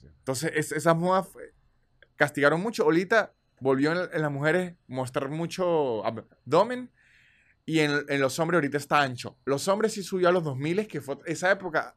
Entonces, es, esas modas fue, castigaron mucho. Ahorita volvió en, en las mujeres mostrar mucho abdomen y en, en los hombres ahorita está ancho. Los hombres sí subió a los 2000, que fue esa época,